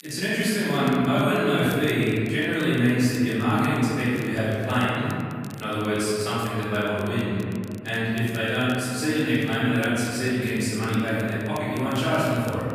it's an interesting one no win no fee generally means that you're marketing to people who have a claim in other words something that they want to win and if they don't succeed in their claim and they don't succeed in getting some money back in their pocket you won't charge them for it